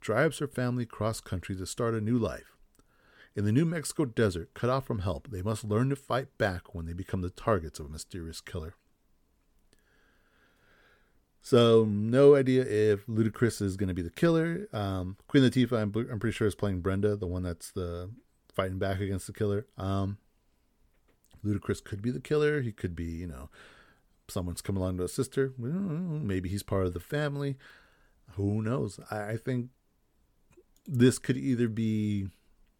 drives her family cross country to start a new life. In the New Mexico desert, cut off from help, they must learn to fight back when they become the targets of a mysterious killer. So no idea if Ludacris is going to be the killer. Um, Queen Latifah, I'm, I'm pretty sure, is playing Brenda, the one that's the fighting back against the killer. Um, Ludacris could be the killer. He could be, you know, someone's coming along to a sister. Maybe he's part of the family. Who knows? I think this could either be